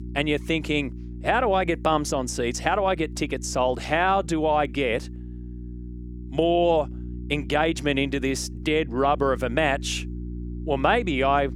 and you're thinking, how do I get bums on seats? How do I get tickets sold? How do I get more engagement into this dead rubber of a match? Well, maybe I